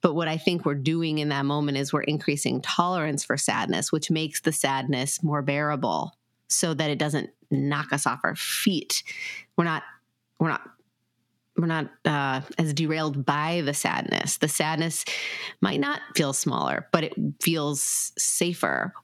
But what I think we're doing in that moment is we're increasing tolerance for sadness, which makes the sadness more bearable, so that it doesn't knock us off our feet. We're not. We're not. We're not uh, as derailed by the sadness. The sadness might not feel smaller, but it feels safer.